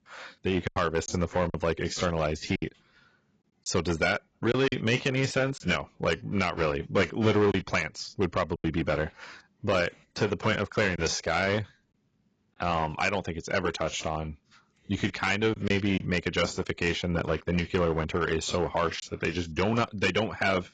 that you can harvest in the form of like externalized heat so does that really make any sense? No, like not really. Like literally plants would probably be better. But to the point of clearing the sky, um, I don't think it's ever touched on. You could kind of maybe make a justification that like the nuclear winter is so harsh that they just do not they don't have